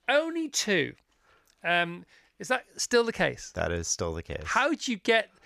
only two um, is that still the case that is still the case how do you get